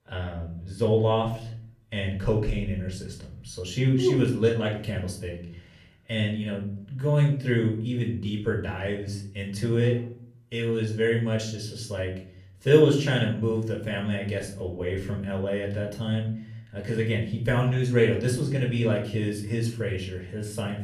Zoloft, and cocaine in her system. So she she was lit like a candlestick, and you know going through even deeper dives into it it was very much just, just like phil was trying to move the family i guess away from la at that time uh, cuz again he found news radio this was going to be like his his Fraser, his